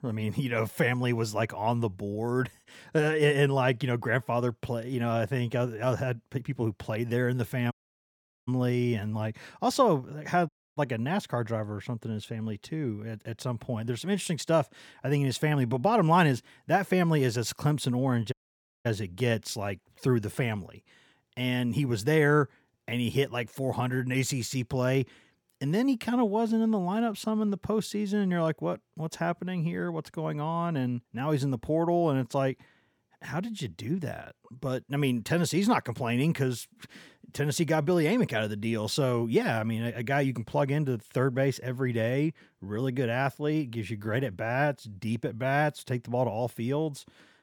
I mean, you know, family was like on the board, uh, and like you know, grandfather play. You know, I think I, I had people who played there in the family, and like also had like a NASCAR driver or something in his family too at, at some point. There's some interesting stuff I think in his family. But bottom line is that family is as Clemson orange as it gets, like through the family. And he was there, and he hit like 400 in ACC play. And then he kind of wasn't in the lineup, some in the postseason. And you're like, what? what's happening here? What's going on? And now he's in the portal. And it's like, how did you do that? But I mean, Tennessee's not complaining because Tennessee got Billy Amick out of the deal. So, yeah, I mean, a, a guy you can plug into third base every day, really good athlete, gives you great at bats, deep at bats, take the ball to all fields.